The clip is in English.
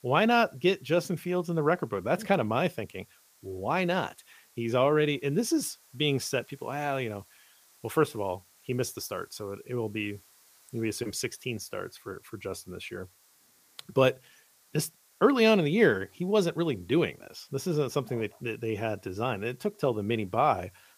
Why not get Justin Fields in the record book? That's kind of my thinking. Why not? He's already and this is being set. People, ah, well, you know, well, first of all, he missed the start, so it, it will be we assume sixteen starts for for Justin this year, but this. Early on in the year, he wasn't really doing this. This isn't something that, that they had designed. It took till the mini buy